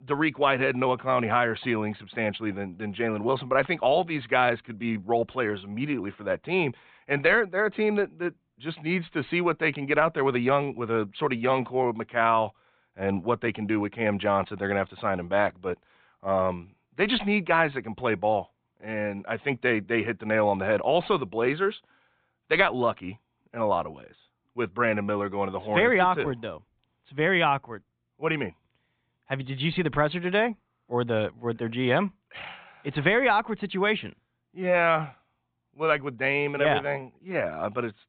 derek whitehead and noah clowney higher ceiling substantially than, than jalen wilson but i think all these guys could be role players immediately for that team and they're, they're a team that, that just needs to see what they can get out there with a young with a sort of young core with McCow and what they can do with cam johnson they're going to have to sign him back but um, they just need guys that can play ball and I think they, they hit the nail on the head. Also, the Blazers, they got lucky in a lot of ways with Brandon Miller going to the it's Hornets. It's very awkward, too. though. It's very awkward. What do you mean? Have you, did you see the presser today or the or their GM? it's a very awkward situation. Yeah, well, like with Dame and yeah. everything. Yeah, but it's,